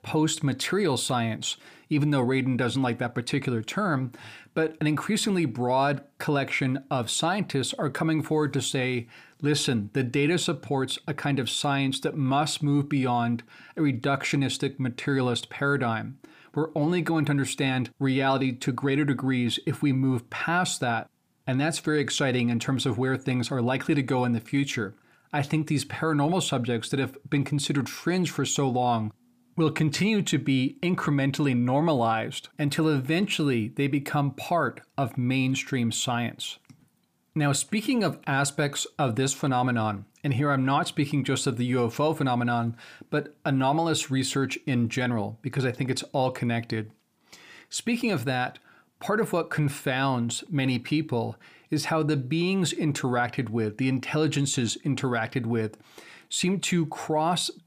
post-material science, even though Radin doesn't like that particular term, but an increasingly broad collection of scientists are coming forward to say, listen, the data supports a kind of science that must move beyond a reductionistic materialist paradigm. We're only going to understand reality to greater degrees if we move past that. And that's very exciting in terms of where things are likely to go in the future. I think these paranormal subjects that have been considered fringe for so long will continue to be incrementally normalized until eventually they become part of mainstream science. Now, speaking of aspects of this phenomenon, and here I'm not speaking just of the UFO phenomenon, but anomalous research in general, because I think it's all connected. Speaking of that, part of what confounds many people is how the beings interacted with, the intelligences interacted with, seem to cross